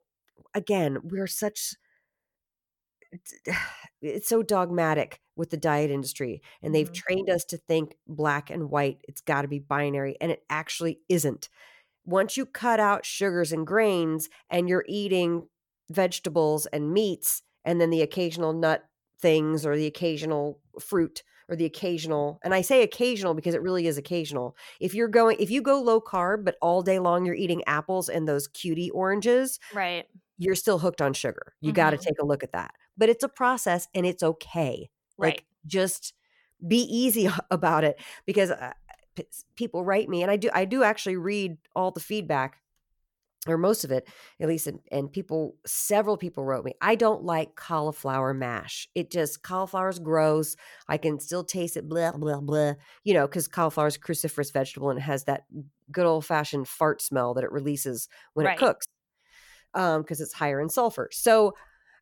again, we're such, it's, it's so dogmatic with the diet industry, and they've mm-hmm. trained us to think black and white. It's got to be binary, and it actually isn't once you cut out sugars and grains and you're eating vegetables and meats and then the occasional nut things or the occasional fruit or the occasional and i say occasional because it really is occasional if you're going if you go low carb but all day long you're eating apples and those cutie oranges right you're still hooked on sugar you mm-hmm. got to take a look at that but it's a process and it's okay right. like just be easy about it because people write me and I do, I do actually read all the feedback or most of it, at least, and, and people, several people wrote me, I don't like cauliflower mash. It just, cauliflowers is gross. I can still taste it, blah, blah, blah, you know, because cauliflower is cruciferous vegetable and it has that good old fashioned fart smell that it releases when right. it cooks Um, because it's higher in sulfur. So